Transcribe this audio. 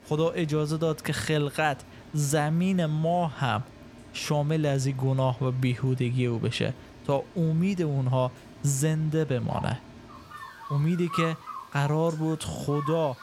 خدا اجازه داد که خلقت زمین ما هم شامل از این گناه و بیهودگی او بشه تا امید اونها زنده بمانه امیدی که قرار بود خدا